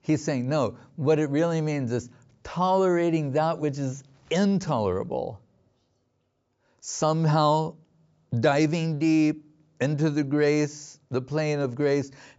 He's saying no. What it really means is tolerating that which is intolerable. Somehow, diving deep into the grace, the plane of grace,